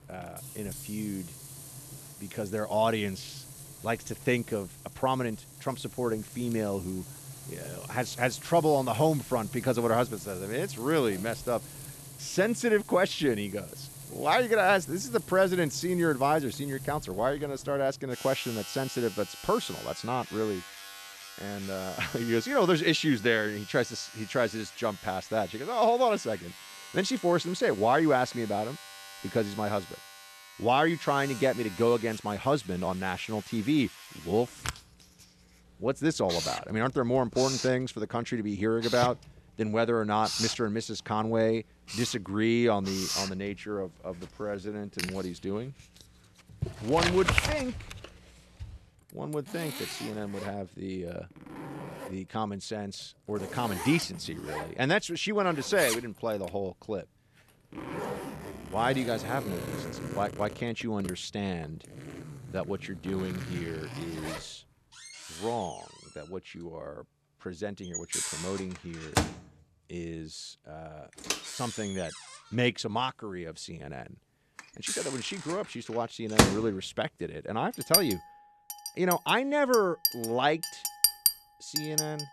uh, in a feud because their audience likes to think of a prominent Trump supporting female who you know has has trouble on the home front because of what her husband says. I mean, it's really messed up sensitive question he goes why are you going to ask this is the president's senior advisor senior counselor why are you going to start asking a question that's sensitive that's personal that's not really and uh, he goes you know there's issues there and he tries, to, he tries to just jump past that she goes oh hold on a second and then she forced him to say why are you asking me about him because he's my husband why are you trying to get me to go against my husband on national tv wolf what's this all about i mean aren't there more important things for the country to be hearing about than whether or not mr and mrs conway disagree on the on the nature of, of the president and what he's doing one would think one would think that cnn would have the uh, the common sense or the common decency really and that's what she went on to say we didn't play the whole clip you know why do you guys have no decency why, why can't you understand that what you're doing here is wrong that what you are presenting or what you're promoting here is uh Something that makes a mockery of CNN. And she said that when she grew up, she used to watch CNN and really respected it. And I have to tell you, you know, I never liked CNN.